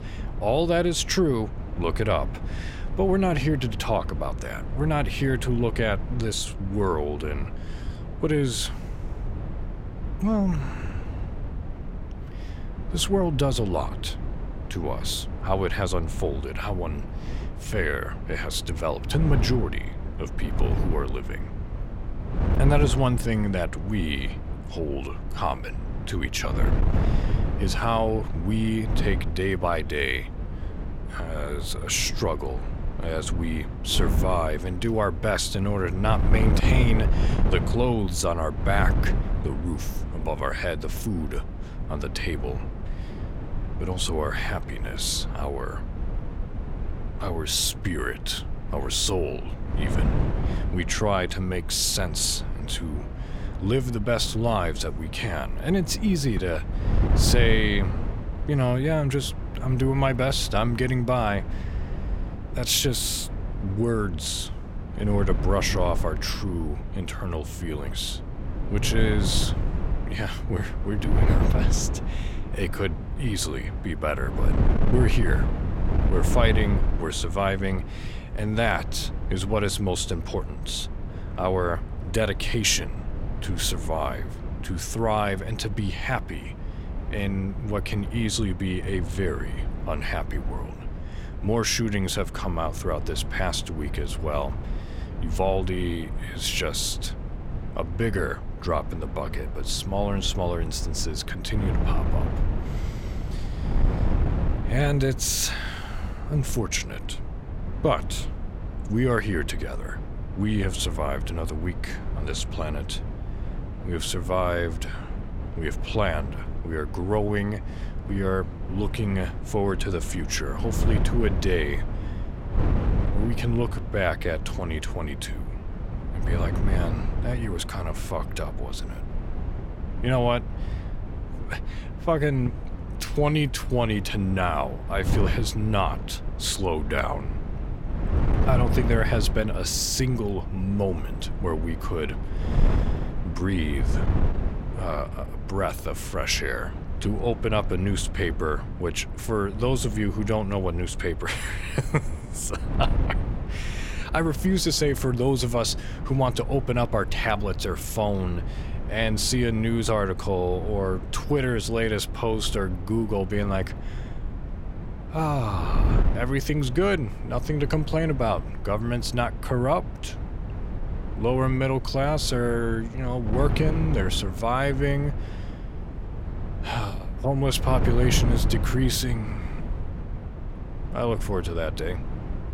All that is true. Look it up. But we're not here to talk about that. We're not here to look at this world and what is. Well. This world does a lot to us, how it has unfolded, how unfair it has developed, to the majority of people who are living. And that is one thing that we hold common to each other, is how we take day by day as a struggle, as we survive and do our best in order to not maintain the clothes on our back, the roof above our head, the food on the table but also our happiness our, our spirit our soul even we try to make sense and to live the best lives that we can and it's easy to say you know yeah i'm just i'm doing my best i'm getting by that's just words in order to brush off our true internal feelings which is yeah we're, we're doing our best it could easily be better but we're here we're fighting we're surviving and that is what is most important our dedication to survive to thrive and to be happy in what can easily be a very unhappy world more shootings have come out throughout this past week as well Evaldi is just a bigger Drop in the bucket, but smaller and smaller instances continue to pop up. And it's unfortunate. But we are here together. We have survived another week on this planet. We have survived. We have planned. We are growing. We are looking forward to the future, hopefully, to a day where we can look back at 2022. And be like, man, that year was kind of fucked up, wasn't it? You know what? F- fucking 2020 to now, I feel, has not slowed down. I don't think there has been a single moment where we could breathe uh, a breath of fresh air to open up a newspaper, which, for those of you who don't know what newspapers are, I refuse to say for those of us who want to open up our tablets or phone and see a news article or Twitter's latest post or Google, being like, ah, everything's good. Nothing to complain about. Government's not corrupt. Lower middle class are, you know, working. They're surviving. Homeless population is decreasing. I look forward to that day